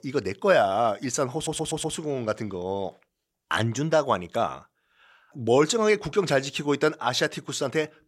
이거 내 거야 일산 호수공원 같은 거안 준다고 하니까 멀쩡하게 국경 잘 지키고 있던 아시아티쿠스한테